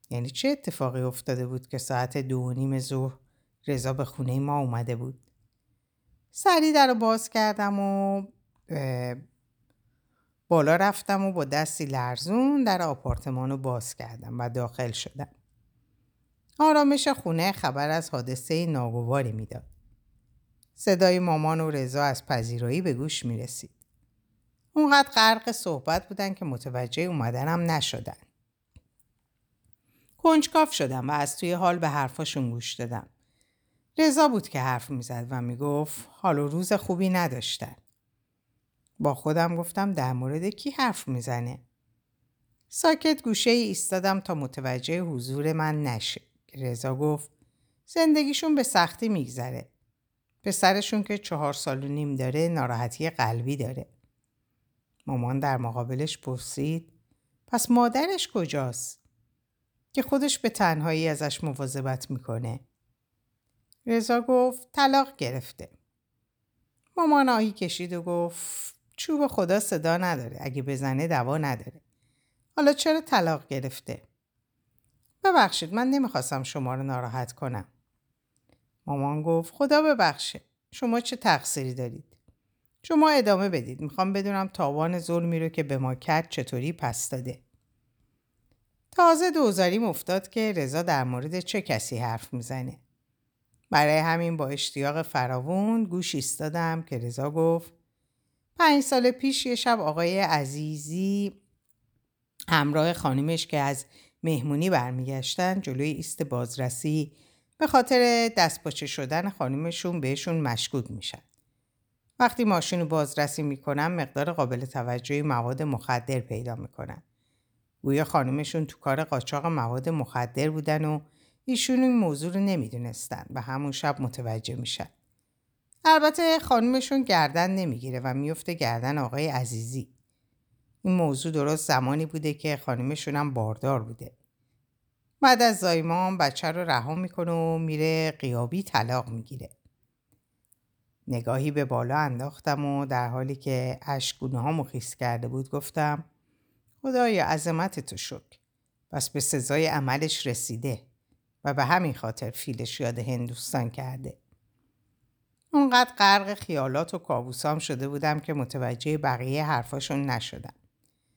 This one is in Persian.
یعنی چه اتفاقی افتاده بود که ساعت دو نیم ظهر رضا به خونه ما اومده بود سری در رو باز کردم و بالا رفتم و با دستی لرزون در آپارتمان رو باز کردم و داخل شدم. آرامش خونه خبر از حادثه ناگواری میداد. صدای مامان و رضا از پذیرایی به گوش می رسید. اونقدر قرق صحبت بودن که متوجه اومدنم نشدن. کنجکاف شدم و از توی حال به حرفاشون گوش دادم. رضا بود که حرف میزد و می گفت حال و روز خوبی نداشتن. با خودم گفتم در مورد کی حرف میزنه. ساکت گوشه ایستادم تا متوجه حضور من نشه. رضا گفت زندگیشون به سختی میگذره. پسرشون که چهار سال و نیم داره ناراحتی قلبی داره. مامان در مقابلش پرسید پس مادرش کجاست؟ که خودش به تنهایی ازش مواظبت میکنه. رضا گفت طلاق گرفته. مامان آهی کشید و گفت چوب خدا صدا نداره اگه بزنه دوا نداره حالا چرا طلاق گرفته ببخشید من نمیخواستم شما رو ناراحت کنم مامان گفت خدا ببخشه شما چه تقصیری دارید شما ادامه بدید میخوام بدونم تاوان ظلمی رو که به ما کرد چطوری پس داده تازه دوزاریم افتاد که رضا در مورد چه کسی حرف میزنه برای همین با اشتیاق فراوون گوش ایستادم که رضا گفت پنج سال پیش یه شب آقای عزیزی همراه خانمش که از مهمونی برمیگشتن جلوی ایست بازرسی به خاطر دستپاچه شدن خانمشون بهشون مشکوک میشن وقتی ماشین بازرسی میکنن مقدار قابل توجهی مواد مخدر پیدا میکنن گویا خانمشون تو کار قاچاق مواد مخدر بودن و ایشون این موضوع رو نمیدونستن و همون شب متوجه میشن البته خانمشون گردن نمیگیره و میفته گردن آقای عزیزی. این موضوع درست زمانی بوده که خانمشونم باردار بوده. بعد از زایمان بچه رو رها میکنه و میره قیابی طلاق میگیره. نگاهی به بالا انداختم و در حالی که عشقونه ها مخیص کرده بود گفتم خدایا عظمت تو شک بس به سزای عملش رسیده و به همین خاطر فیلش یاد هندوستان کرده. اونقدر غرق خیالات و کابوسام شده بودم که متوجه بقیه حرفاشون نشدم.